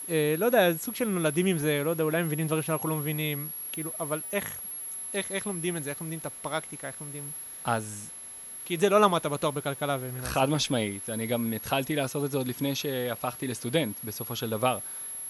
אה, לא יודע, סוג של נולדים עם זה, לא יודע, אולי הם מבינים דברים שאנחנו לא מבינים, כאילו, אבל איך... איך, איך לומדים את זה, איך לומדים את הפרקטיקה, איך לומדים... אז... כי את זה לא למדת בתואר בכלכלה ומינוס. חד עכשיו. משמעית. אני גם התחלתי לעשות את זה עוד לפני שהפכתי לסטודנט, בסופו של דבר.